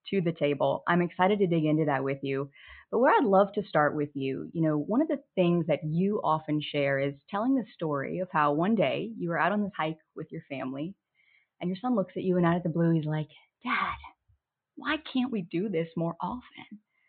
to the table. I'm excited to dig into that with you. But where I'd love to start with you, you know, one of the things that you often share is telling the story of how one day you were out on this hike with your family, and your son looks at you, and out of the blue, he's like, "Dad." Why can't we do this more often?